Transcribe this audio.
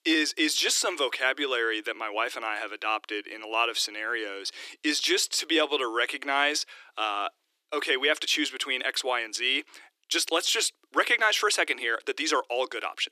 Is is just some vocabulary that my wife and I have adopted in a lot of scenarios. Is just to be able to recognize. uh, Okay, we have to choose between X, Y, and Z. Just let's just recognize for a second here that these are all good